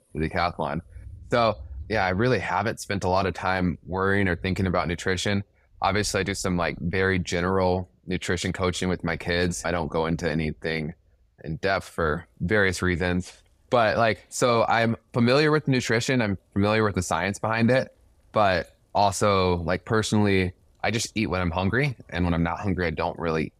the decathlon. So yeah, I really haven't spent a lot of time worrying or thinking about nutrition. Obviously, I do some like very general nutrition coaching with my kids. I don't go into anything. In depth for various reasons. But like, so I'm familiar with nutrition. I'm familiar with the science behind it. But also, like, personally, I just eat when I'm hungry. And when I'm not hungry, I don't really